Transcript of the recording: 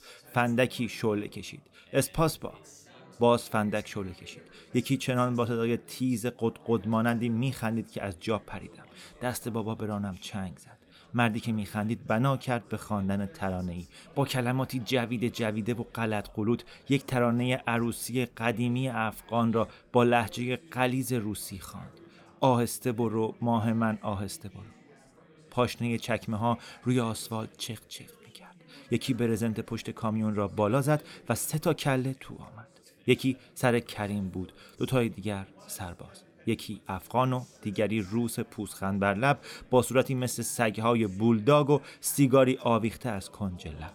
فندکی شل کشید. اسپاس با. باز فندک شوله کشید یکی چنان با صدای تیز قد قد مانندی میخندید که از جا پریدم دست بابا برانم چنگ زد مردی که میخندید بنا کرد به خواندن ترانه با کلماتی جوید جویده و غلط قلوت یک ترانه عروسی قدیمی افغان را با لحجه قلیز روسی خواند آهسته برو ماه من آهسته برو پاشنه چکمه ها روی آسفال چق چق میکرد یکی برزنت پشت کامیون را بالا زد و سه تا کله تو آمد یکی سر کریم بود دوتای دیگر سرباز یکی افغان و دیگری روس پوسخند بر لب با صورتی مثل سگه های بولداگ و سیگاری آویخته از کنج